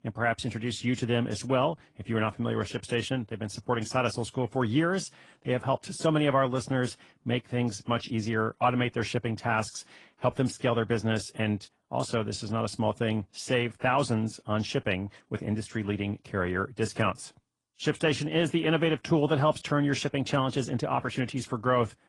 and perhaps introduce you to them as well. If you are not familiar with ShipStation, they've been supporting Side School for years. They have helped so many of our listeners make things much easier, automate their shipping tasks, help them scale their business, and also, this is not a small thing, save thousands on shipping with industry-leading carrier discounts. ShipStation is the innovative tool that helps turn your shipping challenges into opportunities for growth.